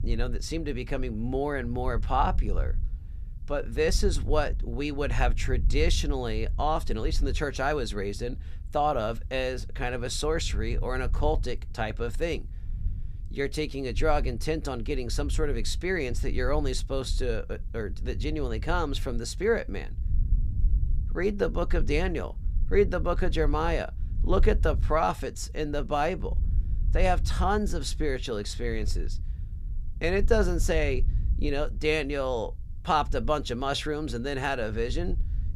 um, you know, that seem to be becoming more and more popular. But this is what we would have traditionally, often at least in the church I was raised in, thought of as kind of a sorcery or an occultic type of thing. You're taking a drug intent on getting some sort of experience that you're only supposed to, or that genuinely comes from the spirit man. Read the book of Daniel. Read the book of Jeremiah. Look at the prophets in the Bible. They have tons of spiritual experiences. And it doesn't say, you know, Daniel popped a bunch of mushrooms and then had a vision.